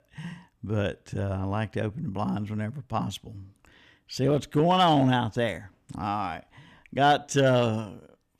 But uh, I like to open the blinds whenever possible see what's going on out there all right got uh,